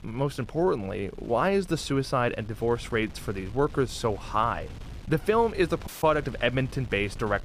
most importantly, why is the suicide and divorce rates for these workers so high? The film is the product of Edmonton-based